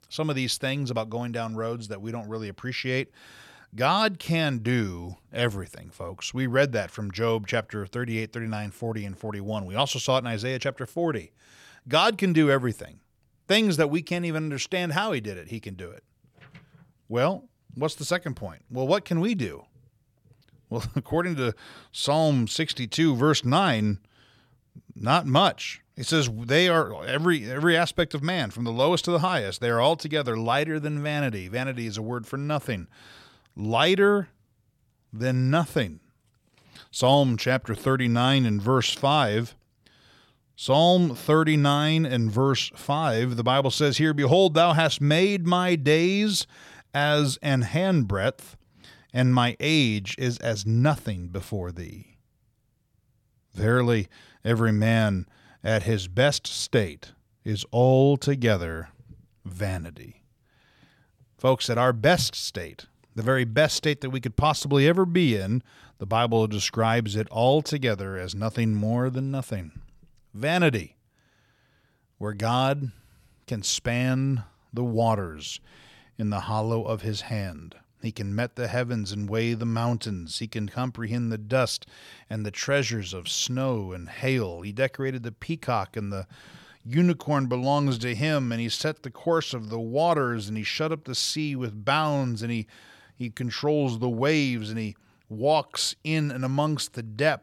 some of these things about going down roads that we don't really appreciate. God can do everything, folks. We read that from Job chapter 38, 39, 40, and 41. We also saw it in Isaiah chapter 40. God can do everything. Things that we can't even understand how He did it, He can do it. Well, what's the second point? Well, what can we do? well according to psalm 62 verse 9 not much it says they are every, every aspect of man from the lowest to the highest they are altogether lighter than vanity vanity is a word for nothing lighter than nothing psalm chapter 39 and verse 5 psalm 39 and verse 5 the bible says here behold thou hast made my days as an handbreadth. And my age is as nothing before thee. Verily, every man at his best state is altogether vanity. Folks, at our best state, the very best state that we could possibly ever be in, the Bible describes it altogether as nothing more than nothing vanity, where God can span the waters in the hollow of his hand he can met the heavens and weigh the mountains he can comprehend the dust and the treasures of snow and hail he decorated the peacock and the unicorn belongs to him and he set the course of the waters and he shut up the sea with bounds and he, he controls the waves and he walks in and amongst the